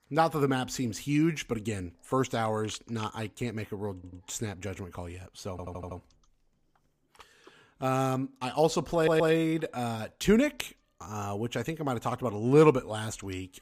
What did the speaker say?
not that the map seems huge but again first hours not i can't make a real snap judgment call yet so um, i also played uh tunic uh, which i think i might have talked about a little bit last week